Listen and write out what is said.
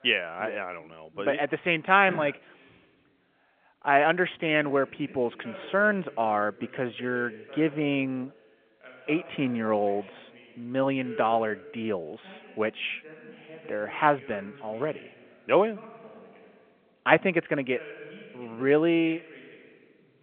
Yeah, I, I don't know. But, but it, at the same time, like, I understand where people's concerns are because you're giving eighteen-year-olds million-dollar deals, which there has been already. Oh yeah. I think it's going to get really